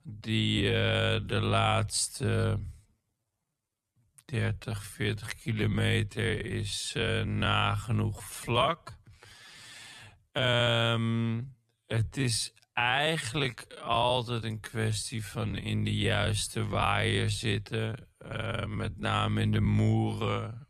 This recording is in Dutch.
Die, uh, de laatste 30, 40 kilometer is uh, nagenoeg vlak. Um, het is eigenlijk altijd een kwestie van in de juiste waaier zitten. Uh, met name in de moeren